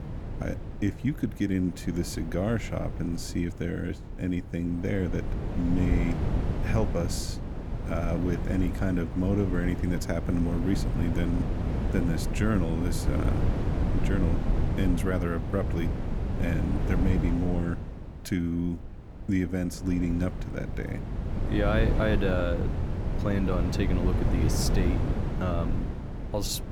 I, if you could get into the cigar shop and see if there is anything there that may help us uh, with any kind of motive or anything that's happened more recently than than this journal. This uh, journal ends rather abruptly, and there may be more to the events leading up to that day. Yeah, I, I had uh, planned on taking a look at the estate. Um, I'll s-